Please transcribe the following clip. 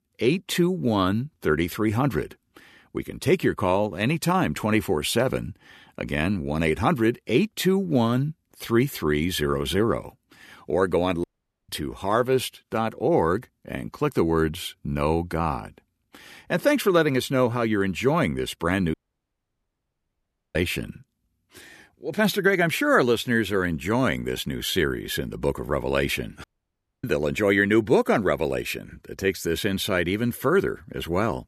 821 3300. We can take your call anytime 24 7. Again, 1 800 821 3300. Or go online to harvest.org and click the words Know God. And thanks for letting us know how you're enjoying this brand new Revelation. Well, Pastor Greg, I'm sure our listeners are enjoying this new series in the Book of Revelation, and they'll enjoy your new book on Revelation that takes this insight even further as well.